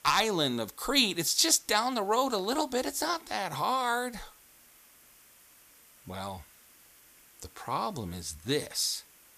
Island of Crete. It's just down the road a little bit. It's not that hard. Well, the problem is this.